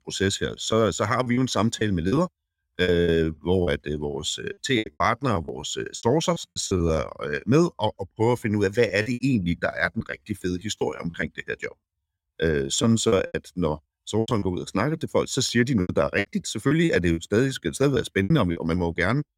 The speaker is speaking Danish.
proces her, så, så har vi jo en samtale med leder, øh, hvor at, øh, vores TA-partner vores, øh, sidder, øh, og vores sourcers sidder med og prøver at finde ud af, hvad er det egentlig, der er den rigtig fede historie omkring det her job. Øh, sådan så, at når Sorgsholm går ud og snakker til folk, så siger de noget, der er rigtigt. Selvfølgelig er det jo være stadig, stadig spændende, og man må jo gerne